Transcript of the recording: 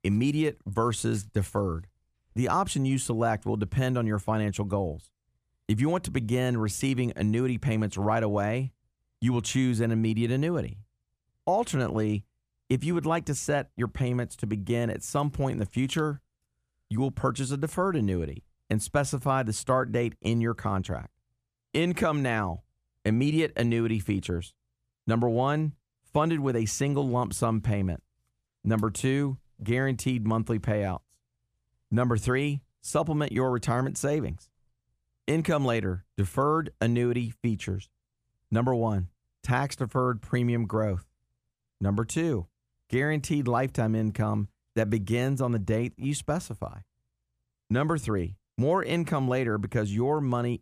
immediate versus deferred. The option you select will depend on your financial goals. If you want to begin receiving annuity payments right away, you will choose an immediate annuity. Alternately, if you would like to set your payments to begin at some point in the future, you will purchase a deferred annuity and specify the start date in your contract. Income now immediate annuity features. Number one, funded with a single lump sum payment. Number two, guaranteed monthly payouts. Number three, supplement your retirement savings. Income later, deferred annuity features. Number one, tax deferred premium growth. Number two, guaranteed lifetime income that begins on the date you specify. Number three, more income later because your money